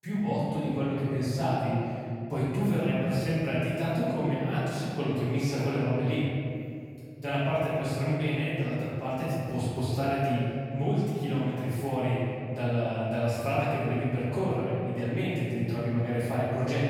più botto di quello che pensavi, poi tu verrai per sempre additato come ah tu sei quello che messa quelle robe lì. Da una parte può essere un bene, dall'altra parte ti può spostare di molti chilometri fuori dalla, dalla strada che volevi percorrere, idealmente ti ritrovi magari a fare